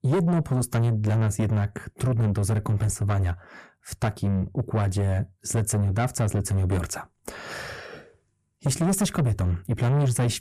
Jedno pozostanie dla nas jednak trudne do zrekompensowania w takim układzie zleceniodawca-zleceniobiorca. Jeśli jesteś kobietą i planujesz